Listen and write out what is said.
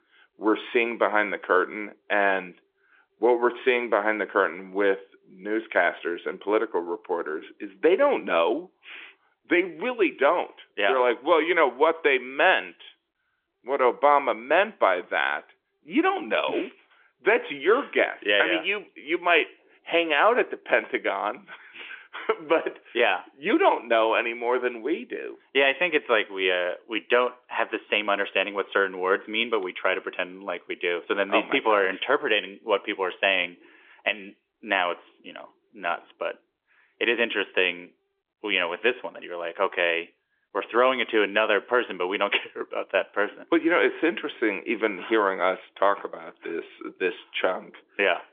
we're seeing behind the curtain and what we're seeing behind the curtain with newscasters and political reporters is they don't know they really don't yeah. they're like well you know what they meant what obama meant by that you don't know that's your guess yeah, i yeah. mean you you might hang out at the pentagon but yeah, you don't know any more than we do. Yeah, I think it's like we uh we don't have the same understanding what certain words mean, but we try to pretend like we do. So then these oh people gosh. are interpreting what people are saying, and now it's you know nuts. But it is interesting, you know, with this one that you're like, okay, we're throwing it to another person, but we don't care about that person. Well, you know, it's interesting even hearing us talk about this this chunk. Yeah,